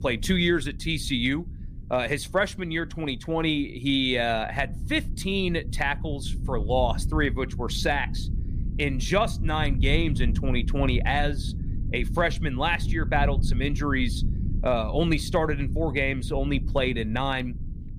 played two years at TCU. Uh, his freshman year, 2020, he uh, had 15 tackles for loss, three of which were sacks. In just nine games in 2020, as a freshman last year, battled some injuries. Uh, only started in four games, only played in nine.